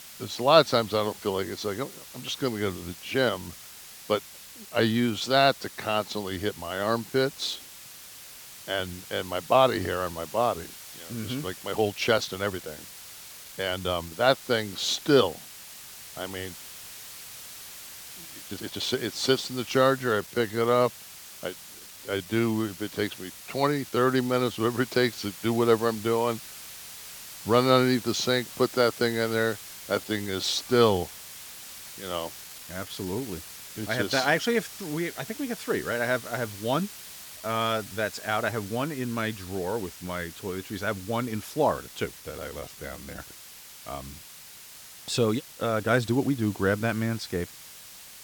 there's a lot of times I don't feel like it's like oh, I'm just going to go to the gym, but I use that to constantly hit my armpits, and and my body here on my body, you know, mm-hmm. just like my whole chest and everything, and um, that thing still, I mean, it just it just it sits in the charger. I pick it up. I do if it takes me 20, 30 minutes, whatever it takes to do whatever I'm doing, run underneath the sink, put that thing in there. That thing is still, you know. Absolutely. I, just... have that. I actually have three. I think we have three, right? I have, I have one uh, that's out. I have one in my drawer with my toiletries. I have one in Florida, too, that I left down there. Um, so, uh, guys, do what we do grab that manscaped.